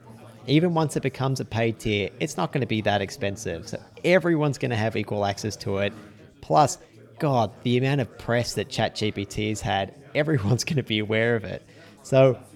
Even once it becomes a paid tier, it's not going to be that expensive. So everyone's going to have equal access to it. Plus, God, the amount of press that ChatGPT has had, everyone's going to be aware of it. So,